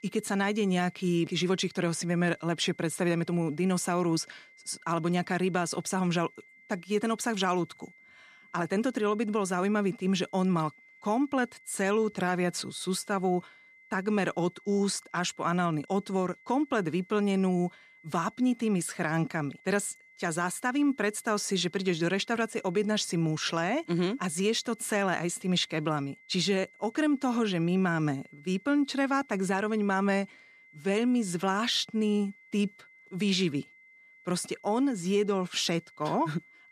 I keď sa nájde nejaký živočí, ktorého si vieme lepšie predstaviť, dajme tomu dinosaurus alebo nejaká ryba s obsahom žal, tak je ten obsah v žalúdku. Ale tento trilobit bol zaujímavý tým, že on mal komplet celú tráviacú sústavu, takmer od úst až po análny otvor, komplet vyplnenú vápnitými schránkami. Teraz ťa zastavím, predstav si, že prídeš do reštaurácie, objednáš si mušle mm-hmm. a zješ to celé aj s tými škeblami. Čiže okrem toho, že my máme výplň čreva, tak zároveň máme veľmi zvláštny typ výživy. Proste on zjedol všetko